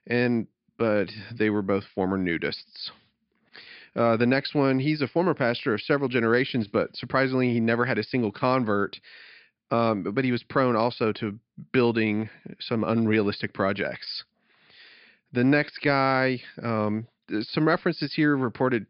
And, but they were both former nudists. Uh, the next one, he's a former pastor of several generations, but surprisingly, he never had a single convert. Um, but he was prone also to building some unrealistic projects. The next guy, um, some references here reported